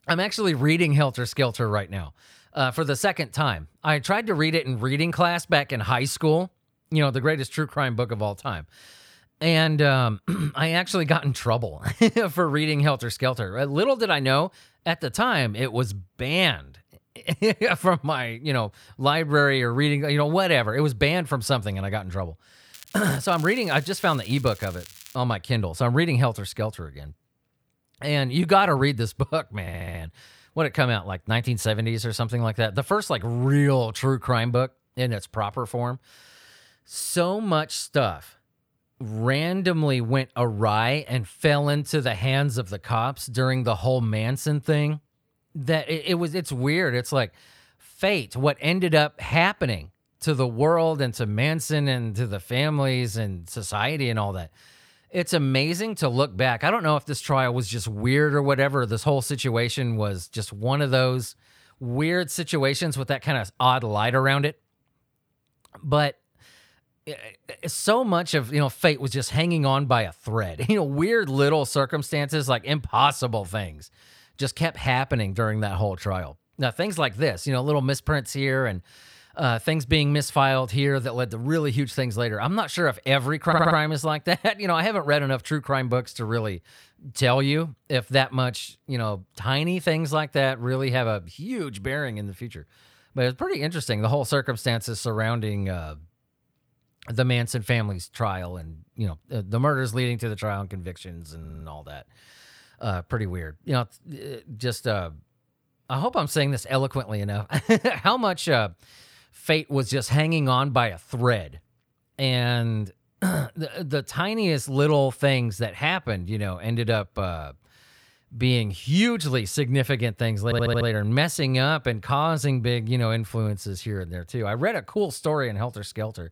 I'm actually reading Helter Skelter right now uh, for the second time. I tried to read it in reading class back in high school, you know, the greatest true crime book of all time. And um, I actually got in trouble for reading Helter Skelter. Little did I know, at the time, it was banned. from my, you know, library or reading, you know, whatever it was banned from something, and I got in trouble. so I'm reading. I just found the ebook of it on my Kindle. So I'm reading *Helter Skelter* again, and you got to read this book, man. When it come out, like 1970s or something like that, the first like real true crime book in its proper form. So much stuff randomly went awry and fell into the hands of the cops during the whole Manson thing. That it was, it's weird. It's like fate, what ended up happening to the world and to Manson and to the families and society and all that. It's amazing to look back. I don't know if this trial was just weird or whatever. This whole situation was just one of those weird situations with that kind of odd light around it. But so much of, you know, fate was just hanging on by a thread, you know, weird little circumstances, like impossible things just kept happening during that whole trial. Now, things like this, you know, little misprints here and uh, things being misfiled here that led to really huge things later. I'm not sure if every crime is like that. You know, I haven't read enough true crime books to really tell you if that much, you know, tiny things like that really have a huge bearing in the future. But it's pretty interesting, the whole circumstances surrounding uh, the Manson family's trial and, you know, the murders leading to the trial and convictions and all that uh, pretty weird. You know, just, uh, I hope I'm saying this eloquently enough, how much, uh, fate was just hanging on by a thread. And the, the tiniest little things that happened, you know, ended up, uh, being hugely significant things later and messing up and causing big, you know, influences here and there too. I read a cool story in Helter Skelter,